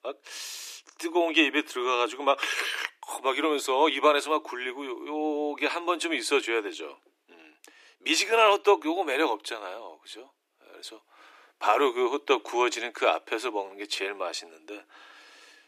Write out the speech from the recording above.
뜨거운 게 입에 들어가가지고 막, 막 이러면서 입안에서 막 굴리고 요, 게한 번쯤 있어줘야 되죠. 음. 미지근한 호떡 요거 매력 없잖아요. 그죠? 그래서 바로 그 호떡 구워지는 그 앞에서 먹는 게 제일 맛있는데